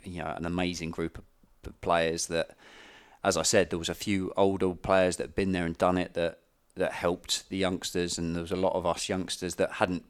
you know an amazing group of players that as I said, there was a few older players that had been there and done it that that helped the youngsters and there was a lot of us youngsters that hadn't